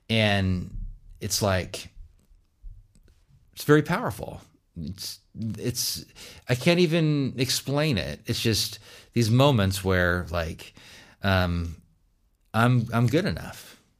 and it's like it's very powerful. It's it's i can't even explain it it's just these moments where like um i'm i'm good enough